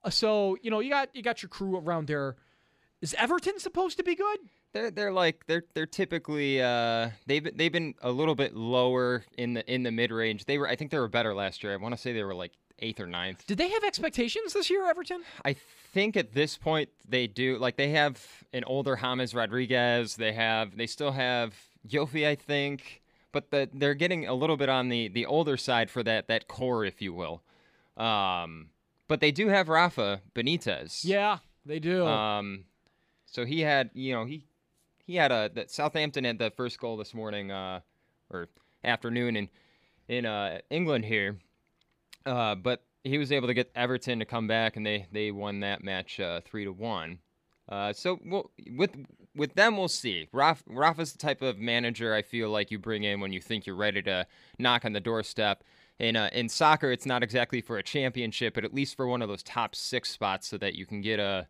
Uh, so you know you got you got your crew around there. Is Everton supposed to be good? They're they're like they're they're typically uh, they've they've been a little bit lower in the in the mid range. They were I think they were better last year. I want to say they were like. 8th or ninth. Did they have expectations this year Everton? I think at this point they do. Like they have an older James Rodriguez, they have they still have Yofi I think, but the, they're getting a little bit on the the older side for that that core if you will. Um but they do have Rafa Benitez. Yeah, they do. Um so he had, you know, he he had a that Southampton had the first goal this morning uh or afternoon in in uh England here. Uh, but he was able to get Everton to come back, and they, they won that match uh, three to one. Uh, so we'll, with with them, we'll see. Raf is the type of manager I feel like you bring in when you think you're ready to knock on the doorstep. In uh, in soccer, it's not exactly for a championship, but at least for one of those top six spots, so that you can get a